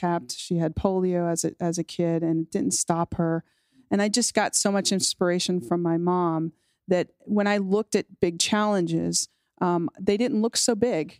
She had polio as a as a kid, and it didn't stop her. And I just got so much inspiration from my mom that when I looked at big challenges, um, they didn't look so big,